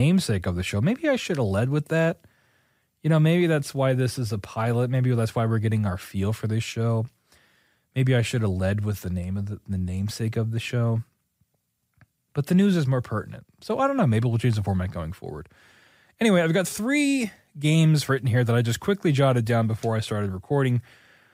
of the show maybe i should have led with that you know maybe that's why this is a pilot maybe that's why we're getting our feel for this show maybe i should have led with the name of the, the namesake of the show but the news is more pertinent so i don't know maybe we'll change the format going forward anyway i've got 3 games written here that i just quickly jotted down before i started recording